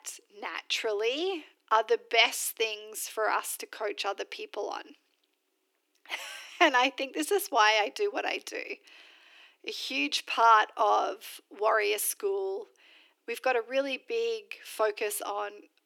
naturally are the best things for us to coach other people on. And I think this is why I do what I do. A huge part of Warrior School, we've got a really big focus on